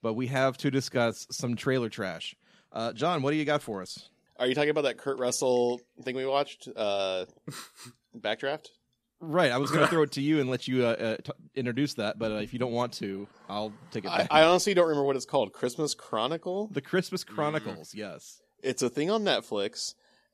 but we have to discuss some trailer trash uh, john what do you got for us are you talking about that kurt russell thing we watched uh, backdraft Right. I was going to throw it to you and let you uh, uh, t- introduce that, but uh, if you don't want to, I'll take it back. I, I honestly don't remember what it's called Christmas Chronicle? The Christmas Chronicles, mm. yes. It's a thing on Netflix,